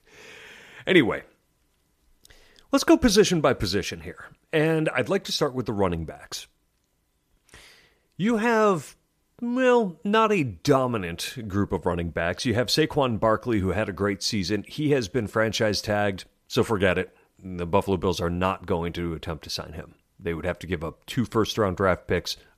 anyway, let's go position by position here. And I'd like to start with the running backs. You have, well, not a dominant group of running backs. You have Saquon Barkley, who had a great season. He has been franchise tagged. So forget it. The Buffalo Bills are not going to attempt to sign him. They would have to give up two first round draft picks.